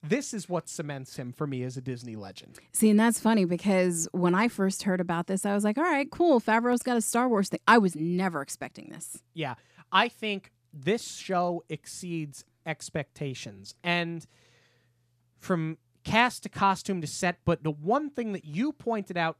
This is what cements him for me as a Disney legend. See, and that's funny because when I first heard about this, I was like, all right, cool. Favreau's got a Star Wars thing. I was never expecting this. Yeah. I think this show exceeds expectations. And from cast to costume to set, but the one thing that you pointed out